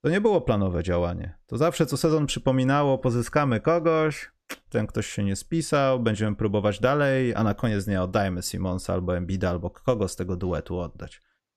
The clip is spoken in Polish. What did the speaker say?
To nie było planowe działanie. To zawsze co sezon przypominało, pozyskamy kogoś ten ktoś się nie spisał, będziemy próbować dalej, a na koniec dnia oddajmy Simons albo Embida, albo kogo z tego duetu oddać.